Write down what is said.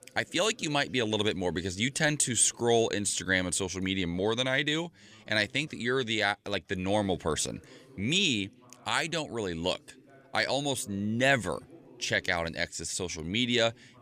i feel like you might be a little bit more because you tend to scroll instagram and social media more than i do and i think that you're the like the normal person me i don't really look i almost never check out an exit social media